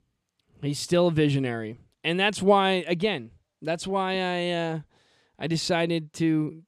he's still a visionary. And that's why, again, that's why I, uh, I decided to,